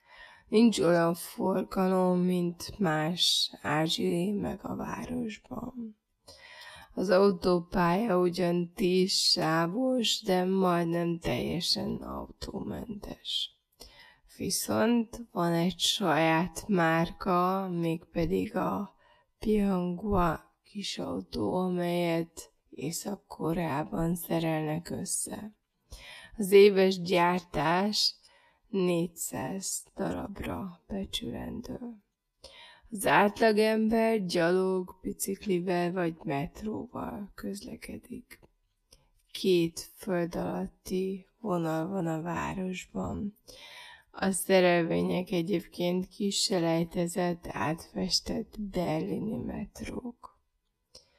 Nincs olyan forgalom, mint más ázsiai meg a városban. Az autópálya ugyan tízsávos, de majdnem teljesen autómentes. Viszont van egy saját márka, mégpedig a Pihangua kisautó, amelyet Észak-Koreában szerelnek össze. Az éves gyártás 400 darabra becsülendő. Az átlagember gyalog, biciklivel vagy metróval közlekedik. Két föld alatti vonal van a városban. A szerelvények egyébként kiselejtezett, átfestett berlini metrók.